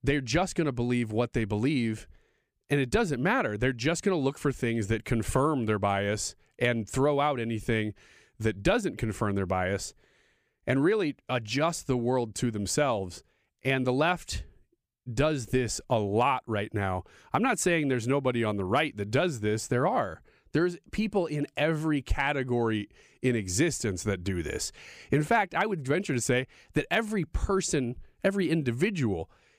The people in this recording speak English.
they're just going to believe what they believe and it doesn't matter they're just going to look for things that confirm their bias and throw out anything that doesn't confirm their bias and really adjust the world to themselves and the left does this a lot right now. I'm not saying there's nobody on the right that does this. There are. There's people in every category in existence that do this. In fact, I would venture to say that every person, every individual